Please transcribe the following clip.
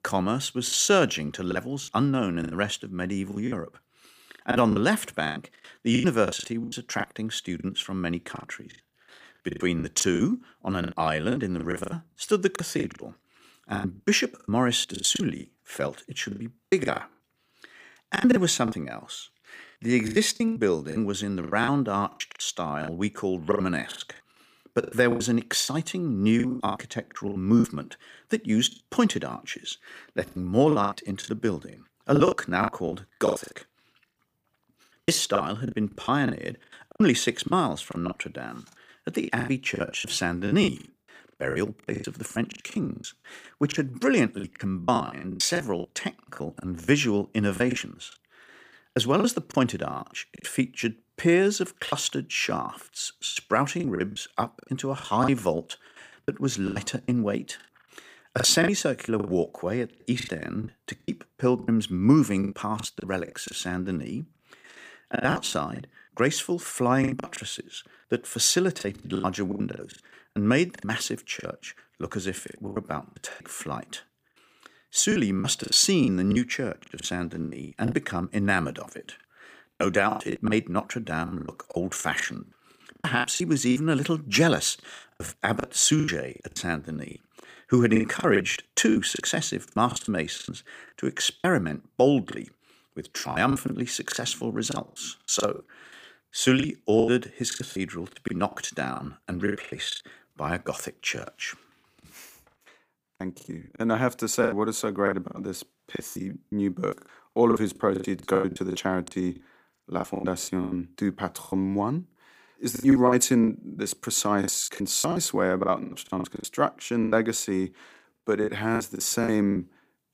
commerce was surging to levels unknown in the rest of medieval Europe. And on the left bank, the university was attracting students from many countries. Between the two, on an island in the river, stood the cathedral. And Bishop Maurice de Sully felt it should be bigger. And there was something else. The existing building was in the round arched style we call Romanesque but there was an exciting new architectural movement that used pointed arches letting more light into the building a look now called gothic this style had been pioneered only six miles from notre dame at the abbey church of saint denis burial place of the french kings which had brilliantly combined several technical and visual innovations as well as the pointed arch, it featured piers of clustered shafts sprouting ribs up into a high vault that was lighter in weight, a semicircular walkway at the east end to keep pilgrims moving past the relics of Saint Denis, and outside, graceful flying buttresses that facilitated larger windows and made the massive church look as if it were about to take flight. Sully must have seen the new church of Saint Denis and become enamoured of it. No doubt it made Notre Dame look old fashioned. Perhaps he was even a little jealous of Abbot Suger at Saint Denis, who had encouraged two successive master masons to experiment boldly with triumphantly successful results. So, Sully ordered his cathedral to be knocked down and replaced by a Gothic church. Thank you. And I have to say, what is so great about this pithy new book, all of whose proceeds go to the charity La Fondation du Patron I is that you write in this precise, concise way about Notre Dame's construction, legacy, but it has the same,